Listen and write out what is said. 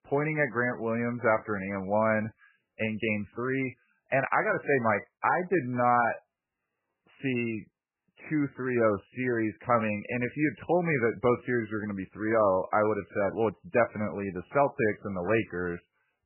pointing at Grant Williams after an and one in Game Three, and I got to say, Mike, I did not see. 230 series coming and if you had told me that both series were going to be 3-0 i would have said well it's definitely the celtics and the lakers